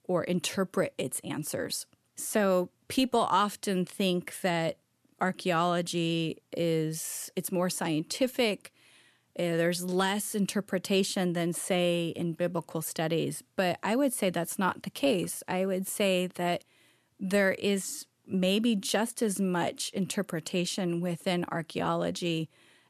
or interpret its answers. So people often think that archaeology is it's more scientific uh, there's less interpretation than say in biblical studies, but I would say that's not the case. I would say that there is Maybe just as much interpretation within archaeology